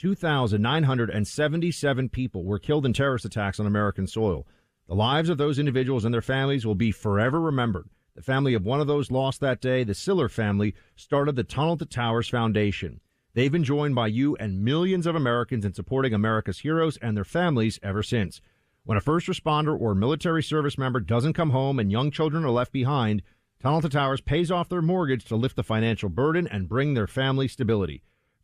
people were killed in terrorist attacks on American soil. The lives of those individuals and their families will be forever remembered. The family of one of those lost that day, the Siller family, started the Tunnel to Towers Foundation. They've been joined by you and millions of Americans in supporting America's heroes and their families ever since. When a first responder or military service member doesn't come home and young children are left behind, Tunnel to Towers pays off their mortgage to lift the financial burden and bring their family stability.